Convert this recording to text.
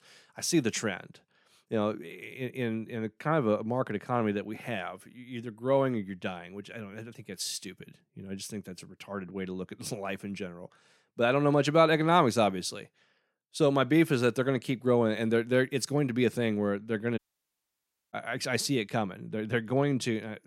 i see the trend you know in in, in a kind of a market economy that we have you're either growing or you're dying which i don't i don't think that's stupid you know i just think that's a retarded way to look at life in general but i don't know much about economics obviously so my beef is that they're going to keep growing and they're, they're, it's going to be a thing where they're going to I, I see it coming they're, they're going to